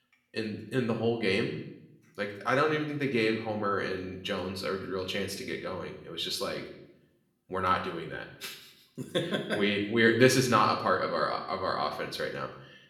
in in the whole game? Like I don't even think they gave Homer and Jones a real chance to get going. It was just like we're not doing that. we we this is not a part of our of our offense right now.